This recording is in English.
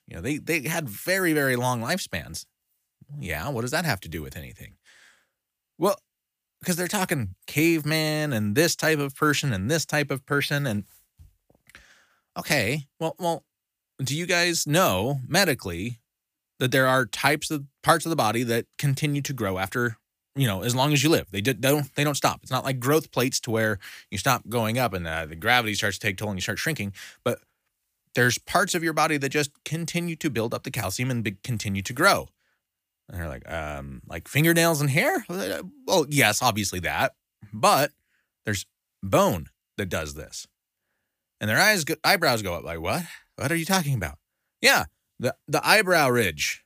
you know they, they had very very long lifespans yeah what does that have to do with anything well because they're talking caveman and this type of person and this type of person and okay well well do you guys know medically that there are types of parts of the body that continue to grow after? you know as long as you live they don't they don't stop it's not like growth plates to where you stop going up and uh, the gravity starts to take toll and you start shrinking but there's parts of your body that just continue to build up the calcium and continue to grow and they're like um like fingernails and hair well yes obviously that but there's bone that does this and their eyes go, eyebrows go up like what what are you talking about yeah the the eyebrow ridge